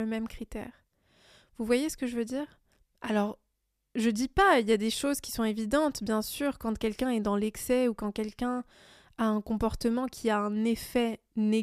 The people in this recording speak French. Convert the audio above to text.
même critère. Vous voyez ce que je veux dire Alors, je dis pas, il y a des choses qui sont évidentes, bien sûr, quand quelqu'un est dans l'excès ou quand quelqu'un a un comportement qui a un effet